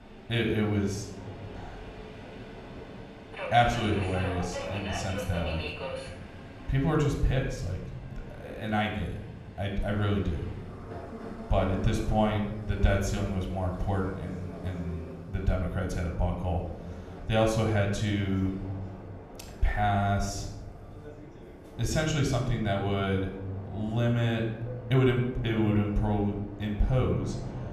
it, it was absolutely hilarious in the sense that like people are just pissed like and i get it i i really do but at this point the debt ceiling was more important and and the democrats had a buckle they also had to pass essentially something that would limit would it would, imp- it would impo- impose